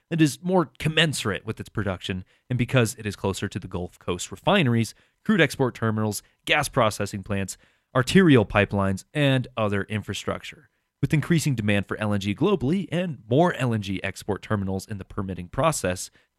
that is more commensurate with its production and because it is closer to the Gulf Coast refineries, crude export terminals, gas processing plants, arterial pipelines, and other infrastructure. With increasing demand for LNG globally and more LNG export terminals in the permitting process,